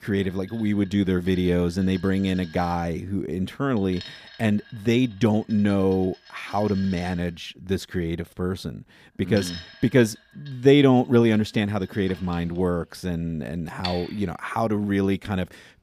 like we would do their videos, and they bring in a guy who internally, and they don't know how to manage this creative person because mm. because they don't really understand how the creative mind works and and how you know how to really kind of